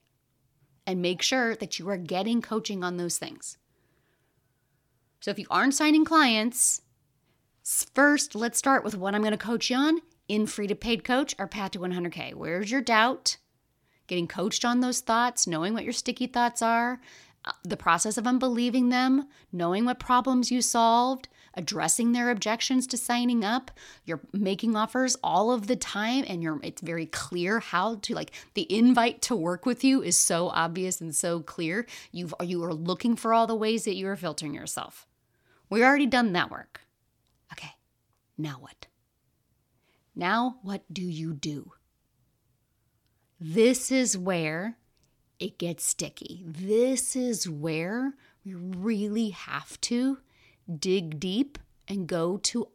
And make sure that you are getting coaching on those things. So, if you aren't signing clients, first let's start with what I'm gonna coach you on in free to paid coach or path to 100K. Where's your doubt? Getting coached on those thoughts, knowing what your sticky thoughts are, the process of unbelieving them, knowing what problems you solved addressing their objections to signing up you're making offers all of the time and you're it's very clear how to like the invite to work with you is so obvious and so clear You've, you are looking for all the ways that you are filtering yourself we've already done that work okay now what now what do you do this is where it gets sticky this is where we really have to dig deep and go to